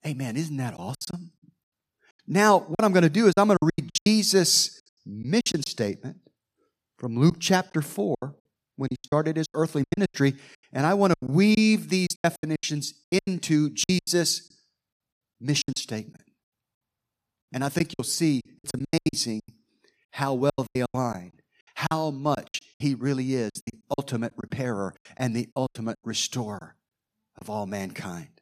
Amen. Isn't that awesome? Now, what I'm going to do is I'm going to read Jesus' mission statement from Luke chapter 4 when he started his earthly ministry, and I want to weave these definitions into Jesus' mission statement. And I think you'll see, it's amazing how well they align, how much he really is the ultimate repairer and the ultimate restorer of all mankind.